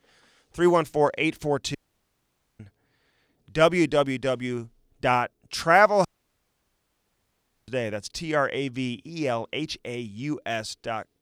314 842 6000, www.travelhouse.com. today. That's T R A V E L H A U